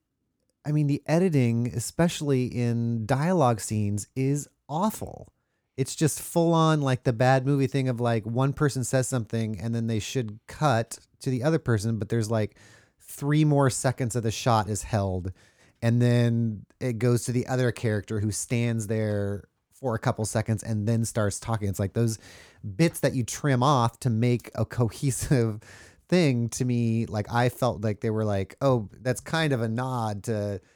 I mean, the editing, especially in dialogue scenes, is awful. It's just full on like the bad movie thing of like one person says something and then they should cut to the other person, but there's like three more seconds of the shot is held and then it goes to the other character who stands there. For a couple seconds and then starts talking. It's like those bits that you trim off to make a cohesive thing. To me, like I felt like they were like, oh, that's kind of a nod to